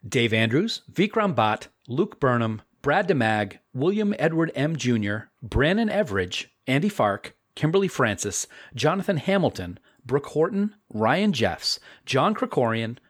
Dave Andrews, Vikram Bhatt, Luke Burnham. Brad DeMag, William Edward M. Jr., Brandon Everidge, Andy Fark, Kimberly Francis, Jonathan Hamilton, Brooke Horton, Ryan Jeffs, John Krekorian,